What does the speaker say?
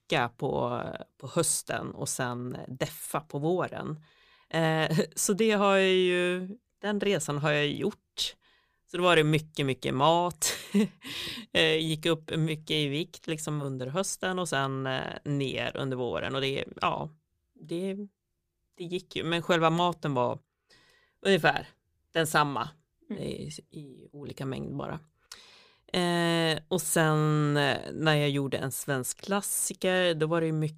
på, på hösten och sen deffa på våren. Eh, så det har jag ju, den resan har jag gjort så då var det mycket, mycket mat. gick upp mycket i vikt liksom under hösten och sen ner under våren. Och det, ja, det, det gick ju. Men själva maten var ungefär densamma. Mm. I, I olika mängd bara. Eh, och sen när jag gjorde en svensk klassiker då var det